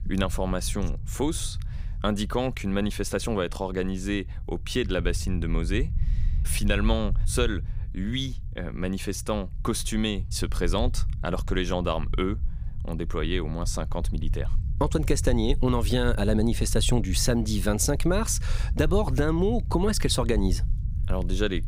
une information fausse indiquant qu'une manifestation va être organisée au pied de la bassine de Mosée. Finalement, seul huit manifestants costumés se présentent alors que les gendarmes eux ont déployé au moins 50 militaires. Antoine Castanier, on en vient à la manifestation du samedi 25 mars. D'abord d'un mot, comment est-ce qu'elle s'organise Alors déjà les